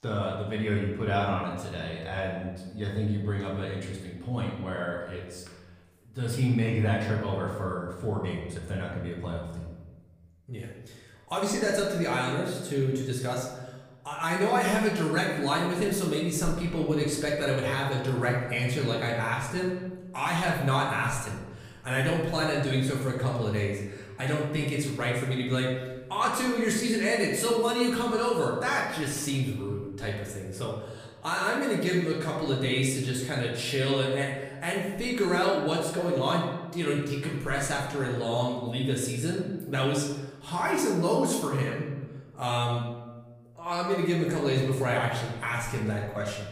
the the video you put out on it today, and I think you bring up an interesting point where it's does he make that trip over for four games if they're not going to be a playoff team? Yeah. Obviously, that's up to the Islanders to, to discuss. I, I know I have a direct line with him, so maybe some people would expect that I would have a direct answer like I've asked him. I have not asked him, and I don't plan on doing so for a couple of days. I don't think it's right for me to be like, uh, too. your season ended. So when are you coming over? That just seems rude type of thing. So I, I'm gonna give him a couple of days to just kind of chill and, and and figure out what's going on. You know, decompress after a long Liga season. That was highs and lows for him. Um I'm gonna give him a couple of days before I actually ask him that question.